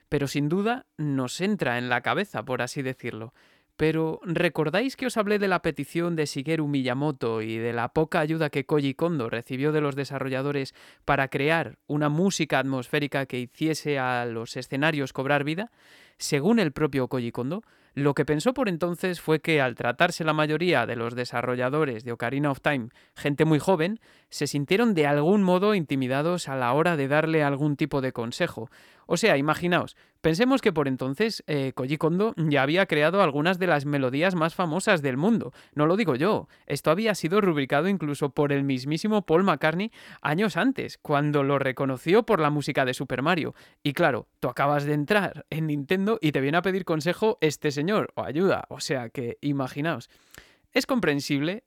pero sin duda nos entra en la cabeza, por así decirlo. Pero, ¿recordáis que os hablé de la petición de Sigeru Miyamoto y de la poca ayuda que Koji Kondo recibió de los desarrolladores para crear una música atmosférica que hiciese a los escenarios cobrar vida? Según el propio Koji Kondo, lo que pensó por entonces fue que, al tratarse la mayoría de los desarrolladores de Ocarina of Time, gente muy joven, se sintieron de algún modo intimidados a la hora de darle algún tipo de consejo. O sea, imaginaos, pensemos que por entonces eh, Koji Kondo ya había creado algunas de las melodías más famosas del mundo. No lo digo yo, esto había sido rubricado incluso por el mismísimo Paul McCartney años antes, cuando lo reconoció por la música de Super Mario. Y claro, tú acabas de entrar en Nintendo y te viene a pedir consejo este señor o ayuda. O sea que, imaginaos. Es comprensible,